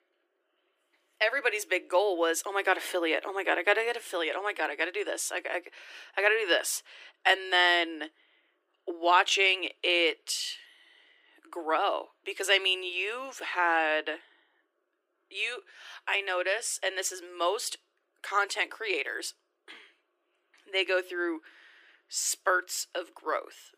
everybody's big goal was "Oh my God, affiliate, oh my God, I gotta get affiliate, oh my God, I gotta do this i I, I gotta do this and then watching it grow because I mean you've had you i notice, and this is most content creators they go through. Spurts of growth